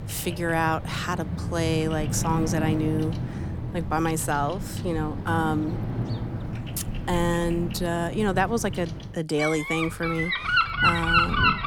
figure out how to play like songs that I knew, like by myself, you know. Um, and uh, you know that was like a, a daily thing for me. Um,